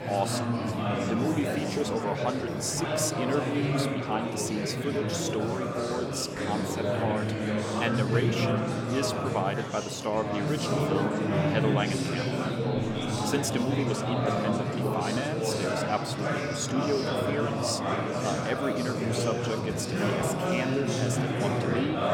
awesome. The movie features over 106 interviews, behind the scenes footage, storyboards, concept art, and narration is provided by the star of the original film, Heather Langenkamp. Since the movie was independently financed, there is absolutely no studio interference. Uh, every interview subject gets to be as candid as they want to be,